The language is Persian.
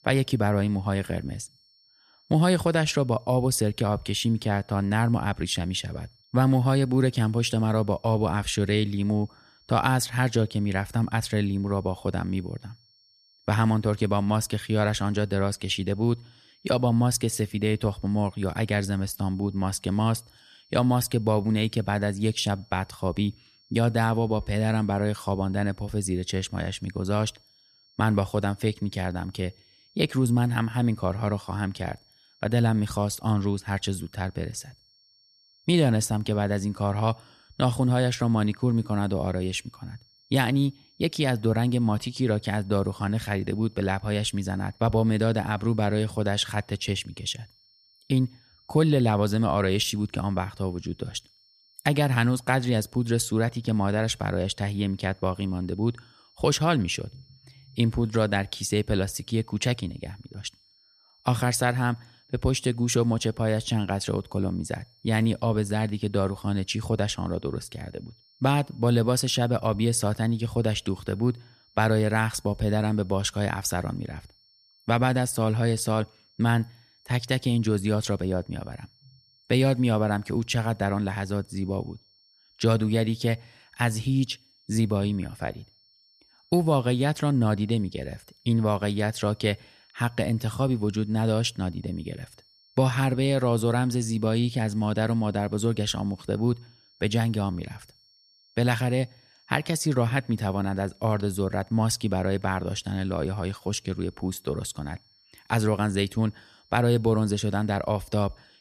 و یکی برای موهای قرمز. موهای خودش را با آب و سرکه آبکشی می کرد تا نرم و ابریشمی شود و موهای بور کم پشت مرا با آب و افشوره لیمو تا عصر هر جا که میرفتم رفتم عطر لیمو را با خودم می بردم. و همانطور که با ماسک خیارش آنجا دراز کشیده بود یا با ماسک سفیده تخم مرغ یا اگر زمستان بود ماسک ماست یا ماسک بابونه ای که بعد از یک شب بدخوابی یا دعوا با پدرم برای خواباندن پف زیر چشمایش میگذاشت من با خودم فکر می کردم که یک روز من هم همین کارها را خواهم کرد و دلم میخواست آن روز هرچه زودتر برسد میدانستم که بعد از این کارها ناخونهایش را مانیکور میکند و آرایش میکند یعنی یکی از دو رنگ ماتیکی را که از داروخانه خریده بود به لبهایش میزند و با مداد ابرو برای خودش خط چشم میکشد این کل لوازم آرایشی بود که آن وقتها وجود داشت اگر هنوز قدری از پودر صورتی که مادرش برایش تهیه میکرد باقی مانده بود خوشحال میشد این پود را در کیسه پلاستیکی کوچکی نگه می داشت. آخر سر هم به پشت گوش و مچ پایش چند قطره اتکلو می زد. یعنی آب زردی که داروخانه چی خودش آن را درست کرده بود. بعد با لباس شب آبی ساتنی که خودش دوخته بود برای رقص با پدرم به باشگاه افسران می رفت. و بعد از سالهای سال من تک تک این جزیات را به یاد می آورم. به یاد می آورم که او چقدر در آن لحظات زیبا بود. جادوگری که از هیچ زیبایی می آفرید. او واقعیت را نادیده می گرفت. این واقعیت را که حق انتخابی وجود نداشت نادیده می گرفت. با حربه راز و رمز زیبایی که از مادر و مادر بزرگش آموخته بود به جنگ آن می رفت. بالاخره هر کسی راحت می تواند از آرد ذرت ماسکی برای برداشتن لایه های خشک روی پوست درست کند. از روغن زیتون برای برونزه شدن در آفتاب